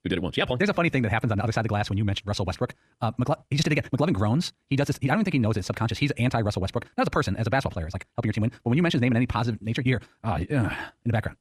who did it once. Yeah, Paul. There's a funny thing that happens on the other side of the glass when you mentioned Russell Westbrook. Uh, McLo- he just did it again. McLovin groans. He does this. He, I don't even think he knows it. It's subconscious. He's anti-Russell Westbrook. Not as a person, as a basketball player. It's like helping your team win. But when you mention his name in any positive nature, you hear uh, yeah, in the background.